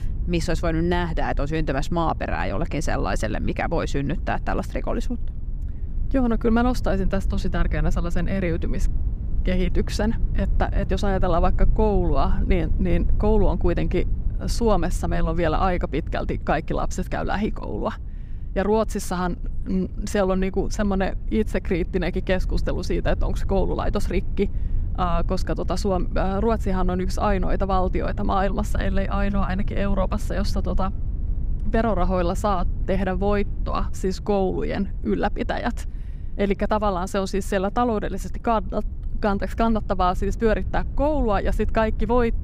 missä olisi voinut nähdä, että on syntymässä maaperää jollekin sellaiselle, mikä voi synnyttää tällaista rikollisuutta? Joo, no kyllä mä nostaisin tässä tosi tärkeänä sellaisen eriytymiskehityksen. Että, että jos ajatellaan vaikka koulua, niin, niin koulu on kuitenkin Suomessa, meillä on vielä aika pitkälti kaikki lapset käy lähi koulua. Ja Ruotsissahan siellä on niinku semmoinen itsekriittinenkin keskustelu siitä, että onko se koululaitos rikki. Aa, koska tota Suomi, Ruotsihan on yksi ainoita valtioita maailmassa, ellei ainoa ainakin Euroopassa, jossa tota verorahoilla saa tehdä voittoa siis koulujen ylläpitäjät. Eli tavallaan se on siis siellä taloudellisesti kannattavaa siis pyörittää koulua, ja sitten kaikki